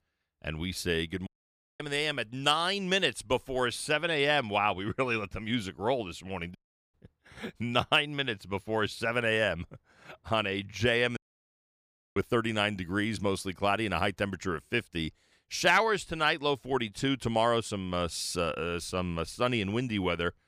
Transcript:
And we say good morning, JM and the AM, at nine minutes before 7 a.m. Wow, we really let the music roll this morning, didn't nine minutes before 7 a.m. on a JM and with 39 degrees, mostly cloudy, and a high temperature of 50. Showers tonight, low 42. Tomorrow, some uh, uh, some uh, sunny and windy weather